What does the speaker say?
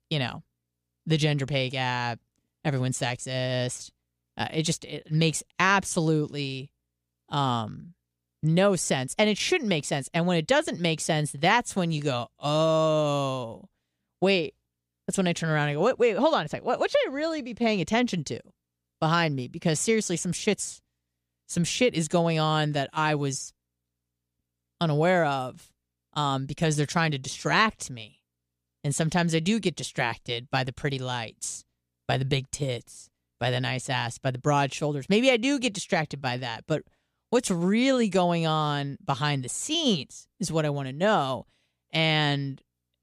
you know, the gender pay gap. Everyone's sexist. Uh, it just it makes absolutely um, no sense, and it shouldn't make sense. And when it doesn't make sense, that's when you go, oh, wait. That's when I turn around and go, wait, wait hold on a second. What, what should I really be paying attention to behind me? Because seriously, some shits, some shit is going on that I was unaware of. Um, because they're trying to distract me and sometimes i do get distracted by the pretty lights by the big tits by the nice ass by the broad shoulders maybe i do get distracted by that but what's really going on behind the scenes is what i want to know and